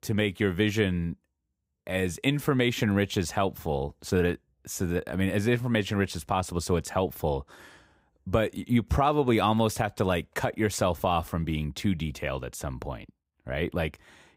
to make your vision as information rich as helpful so that it, so that i mean as information rich as possible so it's helpful but you probably almost have to like cut yourself off from being too detailed at some point right like